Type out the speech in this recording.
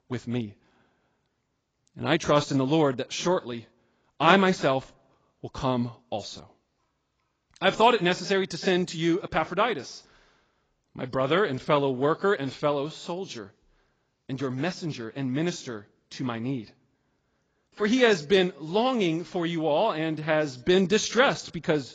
with me. And I trust in the Lord that shortly I myself will come also. I have thought it necessary to send to you Epaphroditus, my brother and fellow worker and fellow soldier, and your messenger and minister to my need. For he has been longing for you all and has been distressed because